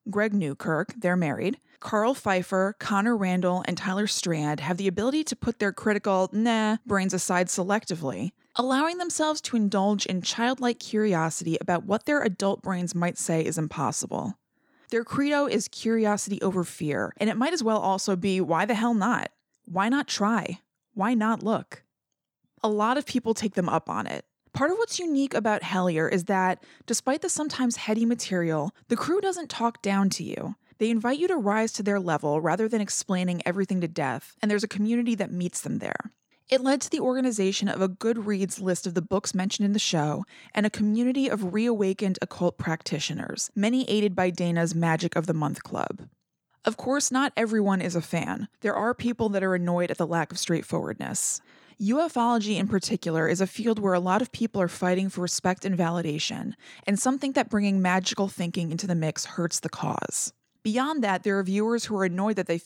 Greg Newkirk, they’re married, Carl Pfeiffer, Connor Randall, and Tyler Strand have the ability to put their critical nah, brains aside selectively, allowing themselves to indulge in childlike curiosity about what their adult brains might say is impossible. Their credo is curiosity over fear and it might as well also be why the hell not why not try why not look a lot of people take them up on it part of what's unique about hellier is that despite the sometimes heady material the crew doesn't talk down to you they invite you to rise to their level rather than explaining everything to death and there's a community that meets them there it led to the organization of a Goodreads list of the books mentioned in the show and a community of reawakened occult practitioners, many aided by Dana's Magic of the Month Club. Of course, not everyone is a fan. There are people that are annoyed at the lack of straightforwardness. Ufology, in particular, is a field where a lot of people are fighting for respect and validation, and some think that bringing magical thinking into the mix hurts the cause. Beyond that, there are viewers who are annoyed that they